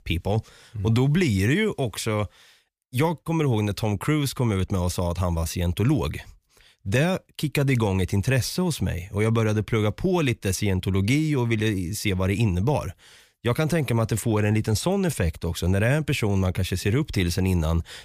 people. Mm. Och då blir det ju också, jag kommer ihåg när Tom Cruise kom ut med och sa att han var scientolog. Det kickade igång ett intresse hos mig och jag började plugga på lite scientologi och ville se vad det innebar. Jag kan tänka mig att det får en liten sån effekt också när det är en person man kanske ser upp till sen innan